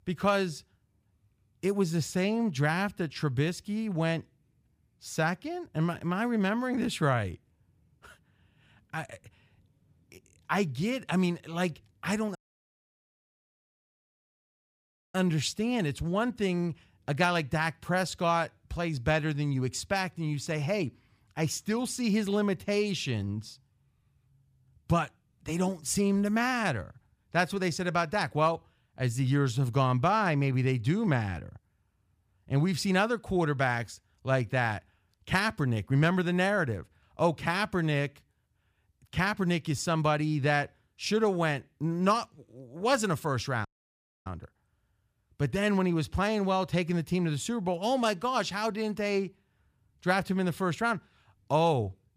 Because it was the same draft that Trubisky went second. Am I, am I remembering this right? I, I get, I mean, like, I don't understand. It's one thing a guy like Dak Prescott plays better than you expect, and you say, hey, I still see his limitations, but they don't seem to matter. That's what they said about Dak. Well, as the years have gone by, maybe they do matter, and we've seen other quarterbacks like that. Kaepernick. Remember the narrative? Oh, Kaepernick! Kaepernick is somebody that should have went not wasn't a first rounder, but then when he was playing well, taking the team to the Super Bowl. Oh my gosh! How didn't they draft him in the first round? Oh,